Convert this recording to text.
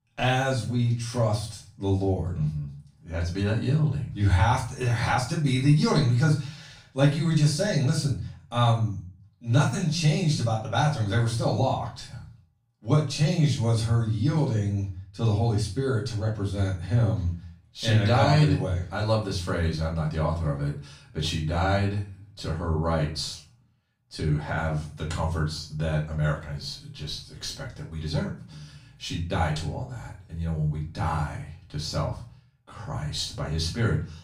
as we trust the lord mm-hmm. it has to be that yielding you have to, there has to be the yielding because like you were just saying listen um, nothing changed about the bathrooms they were still locked what changed was her yielding to the holy spirit to represent him she died way. I love this phrase I'm not the author of it but she died to her rights to have the comforts that Americans just expect that we deserve she died to all that and you know when we die to self Christ by his spirit